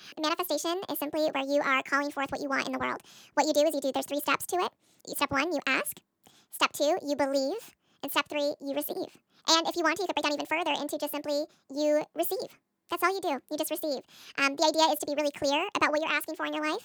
manifestation is simply where you are calling forth what you want in the world what you do is you do there's three steps to it you step one you ask Step two, you believe. And step three, you receive. And if you want to, you could break down even further into just simply you receive. That's all you do. You just receive. Um, the idea is to be really clear about what you're asking for in your